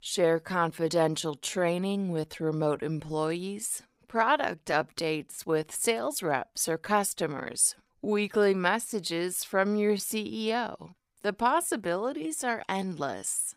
Share confidential training with remote employees, product updates with sales reps or customers, weekly messages from your CEO. The possibilities are endless.